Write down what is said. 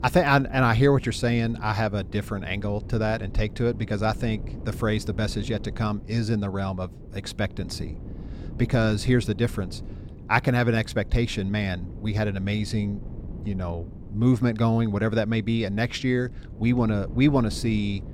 I think, and I hear what you're saying. I have a different angle to that and take to it because I think the phrase the best is yet to come is in the realm of expectancy. Because here's the difference: I can have an expectation. Man, we had an amazing you know movement going whatever that may be and next year we want to we want to see